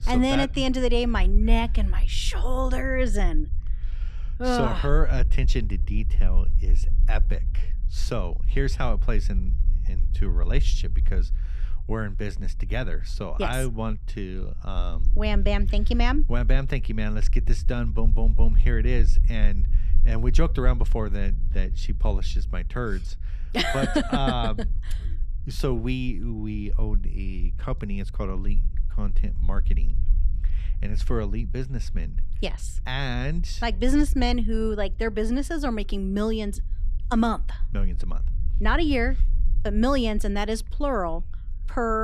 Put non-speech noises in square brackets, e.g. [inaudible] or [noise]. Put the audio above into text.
and then that, at the end of the day my neck and my shoulders and so ugh. her attention to detail is epic so here's how it plays in into a relationship because we're in business together so yes. i want to um wham bam thank you ma'am wham bam thank you man let's get this done boom boom boom here it is and and we joked around before that that she polishes my turds, but [laughs] um, so we we own a company. It's called Elite Content Marketing, and it's for elite businessmen. Yes, and like businessmen who like their businesses are making millions a month. Millions a month, not a year, but millions, and that is plural per.